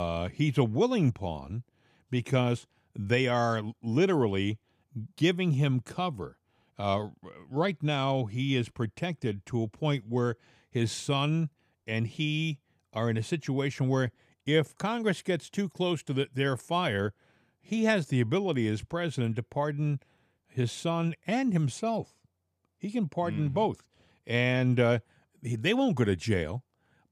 he's a willing pawn because they are literally giving him cover. Uh, right now, he is protected to a point where his son and he are in a situation where if Congress gets too close to the, their fire, he has the ability as president to pardon his son and himself. He can pardon mm-hmm. both. And uh, they won't go to jail.